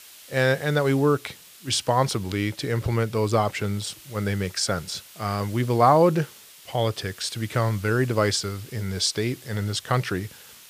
and, and that we work Responsibly to implement those options when they make sense. Um, we've allowed politics to become very divisive in this state and in this country,